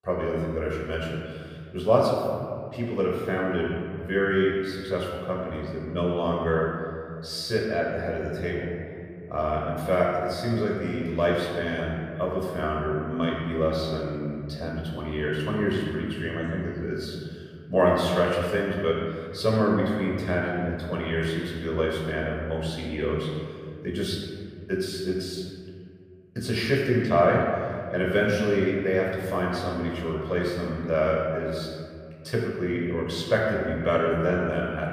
probably the other thing that I should mention. There's lots of people that have founded very successful companies that no longer sit at the head of the table. Uh, in fact, it seems like the lifespan of a founder might be less than ten to twenty years. Twenty years is pretty extreme. I think it's more on the stretch of things, but somewhere between ten and, and twenty years seems to be the lifespan of most CEOs. They just—it's—it's—it's it's, it's a shifting tide, and eventually, they have to find somebody to replace them that is typically or expected to be better than them at